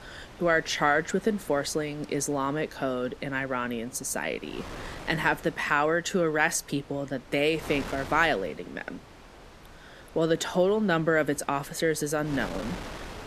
who are charged with enforcing Islamic code in Iranian society and have the power to arrest people that they think are violating them. While the total number of its officers is unknown,